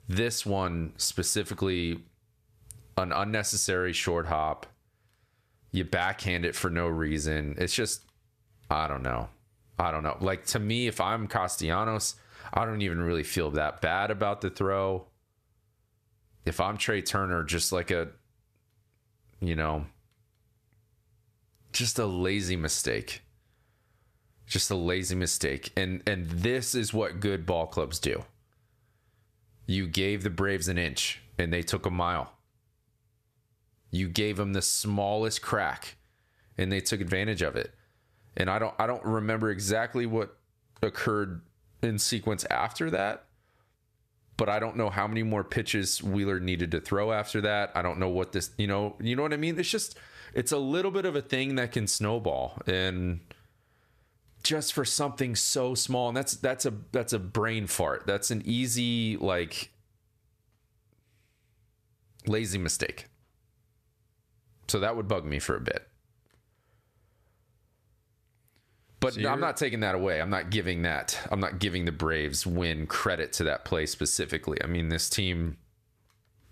this one specifically an unnecessary short hop you backhand it for no reason it's just I don't know i don't know like to me if i'm castellanos i don't even really feel that bad about the throw if i'm trey turner just like a you know just a lazy mistake just a lazy mistake and and this is what good ball clubs do you gave the braves an inch and they took a mile you gave them the smallest crack and they took advantage of it and i don't i don't remember exactly what occurred in sequence after that but i don't know how many more pitches wheeler needed to throw after that i don't know what this you know you know what i mean it's just it's a little bit of a thing that can snowball and just for something so small and that's that's a that's a brain fart that's an easy like lazy mistake so that would bug me for a bit But so I'm not taking that away. I'm not giving that. I'm not giving the Braves win credit to that play specifically. I mean, this team